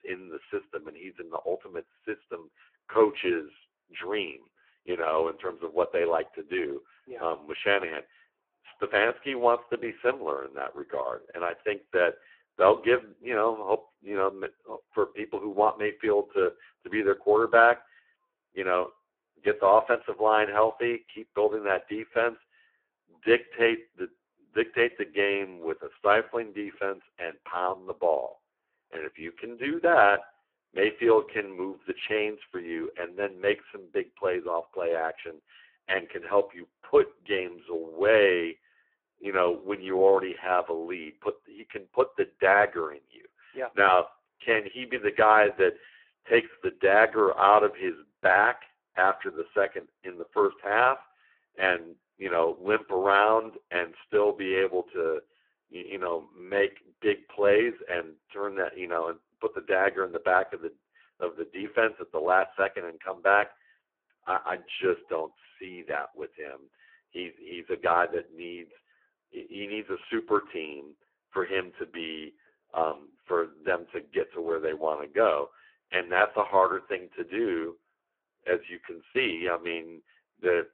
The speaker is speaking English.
the system. And he's in the ultimate system coach's dream, you know, in terms of what they like to do yeah. um, with Shanahan. Stefanski wants to be similar in that regard. And I think that they'll give you know hope you know for people who want mayfield to to be their quarterback you know get the offensive line healthy keep building that defense dictate the dictate the game with a stifling defense and pound the ball and if you can do that mayfield can move the chains for you and then make some big plays off play action and can help you put games away you know when you already have a lead put he can put the dagger in you yeah. now can he be the guy that takes the dagger out of his back after the second in the first half and you know limp around and still be able to you know make big plays and turn that you know and put the dagger in the back of the of the defense at the last second and come back i i just don't see that with him he's he's a guy that needs he needs a super team for him to be um, for them to get to where they want to go and that's a harder thing to do as you can see i mean the